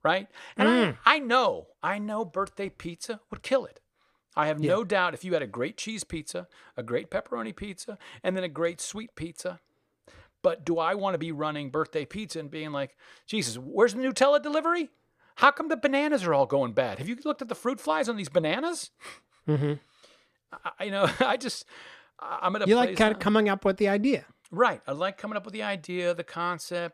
right? And mm. I, I know, I know birthday pizza would kill it. I have yeah. no doubt if you had a great cheese pizza, a great pepperoni pizza, and then a great sweet pizza, but do I want to be running birthday pizza and being like, "Jesus, where's the Nutella delivery? How come the bananas are all going bad? Have you looked at the fruit flies on these bananas?" Mm-hmm. I, you know, I just—I'm gonna You place like kind not. of coming up with the idea, right? I like coming up with the idea, the